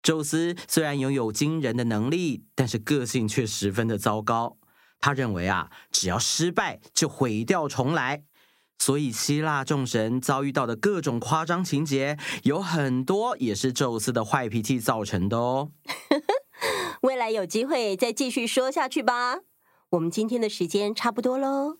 宙斯虽然拥有惊人的能力，但是个性却十分的糟糕。他认为啊，只要失败就毁掉重来。所以希腊众神遭遇到的各种夸张情节，有很多也是宙斯的坏脾气造成的哦。未来有机会再继续说下去吧。我们今天的时间差不多喽